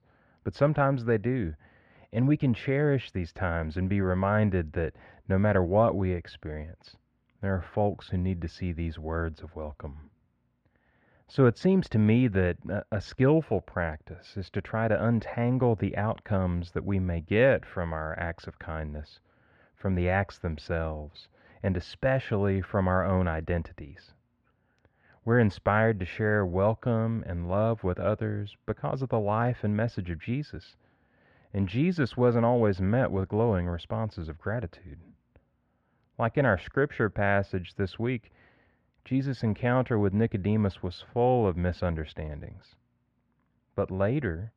but sometimes they do. And we can cherish these times and be reminded that no matter what we experience, there are folks who need to see these words of welcome. So it seems to me that a skillful practice is to try to untangle the outcomes that we may get from our acts of kindness, from the acts themselves, and especially from our own identities. We're inspired to share welcome and love with others because of the life and message of Jesus, and Jesus wasn't always met with glowing responses of gratitude. Like in our scripture passage this week, Jesus' encounter with Nicodemus was full of misunderstandings. But later,